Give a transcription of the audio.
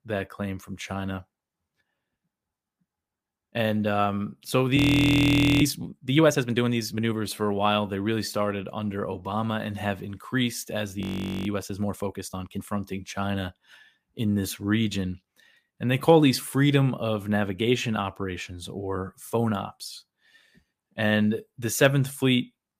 that claim from China. And um, so these the US has been doing these maneuvers for a while. They really started under Obama and have increased as the US is more focused on confronting China in this region. And they call these freedom of navigation operations or phone ops And the Seventh Fleet,